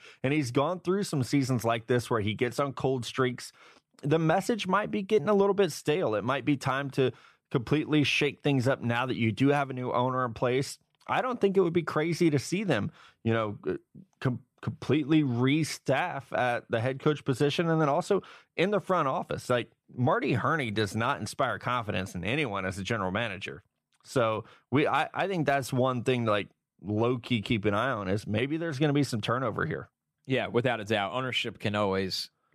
and he's gone through some seasons like this where he gets on cold streaks. The message might be getting a little bit stale. It might be time to completely shake things up now that you do have a new owner in place. I don't think it would be crazy to see them, you know. Com- completely restaff at the head coach position. And then also in the front office, like Marty Herney does not inspire confidence in anyone as a general manager. So we, I, I think that's one thing to like low key, keep an eye on is maybe there's going to be some turnover here. Yeah. Without a doubt. Ownership can always